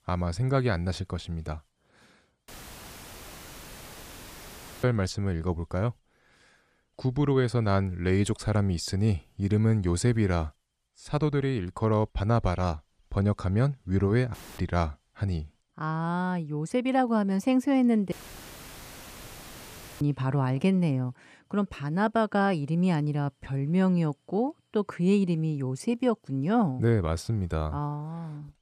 아마 생각이 안 나실 것입니다. 36절 말씀을 읽어볼까요? 구부로에서 난 레이족 사람이 있으니 이름은 요셉이라 사도들이 일컬어 바나바라 번역하면 위로의 아들이라 하니. 아 요셉이라고 하면 생소했는데 들으니 바로 알겠네요 그럼 바나바가 이름이 아니라 별명이었고 또 그의 이름이 요셉이었군요 네 맞습니다 아.